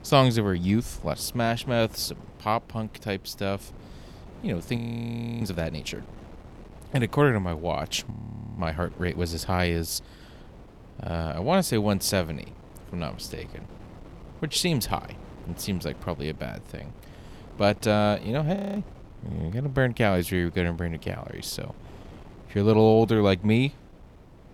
songs of our youth, a lot of smash mouth, some pop punk type stuff, you know, things of that nature. And according to my watch, my heart rate was as high as uh, I wanna say one seventy if I'm not mistaken, which seems high It seems like probably a bad thing, but uh, you know, hey, you gotta burn calories or you're gonna burn your calories, so if you're a little older like me,